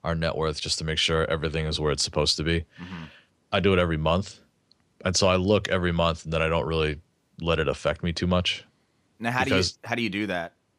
our net worth just to make sure everything is where it's supposed to be mm-hmm. i do it every month and so i look every month and then i don't really let it affect me too much now how do you how do you do that